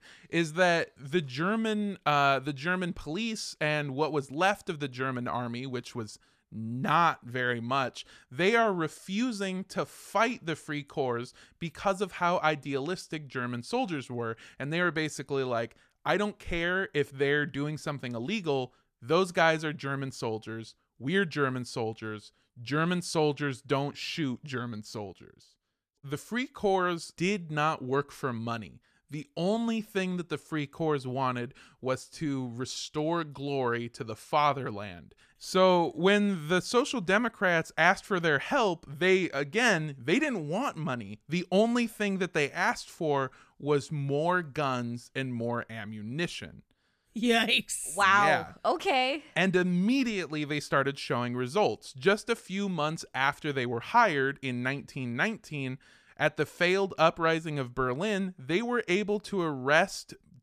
is that the German uh the German police and what was left of the German army which was not very much. They are refusing to fight the Free Corps because of how idealistic German soldiers were. And they are basically like, I don't care if they're doing something illegal. Those guys are German soldiers. We're German soldiers. German soldiers don't shoot German soldiers. The Free Corps did not work for money the only thing that the free corps wanted was to restore glory to the fatherland so when the social democrats asked for their help they again they didn't want money the only thing that they asked for was more guns and more ammunition yikes wow yeah. okay and immediately they started showing results just a few months after they were hired in 1919 at the failed uprising of berlin they were able to arrest